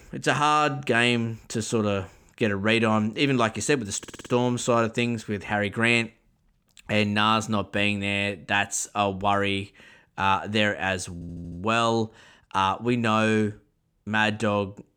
it's a hard game to sort of get a read on. Even like you said, with the Storm side of things, with Harry Grant and Nas not being there, that's a worry uh, there as well. Uh, we know Mad Dog,